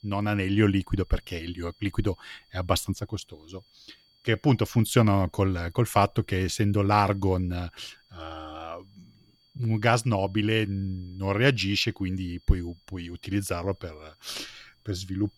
non anelio liquido perché il liquido è abbastanza costoso. Che appunto funzionano col, col fatto che, essendo l'argon uh, un gas nobile, non reagisce, quindi puoi, puoi utilizzarlo per. Per